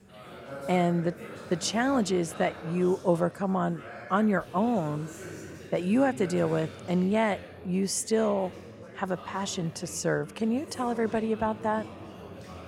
and the the challenges that you overcome on on your own that you have to deal with and yet you still have a passion to serve. Can you tell everybody about that?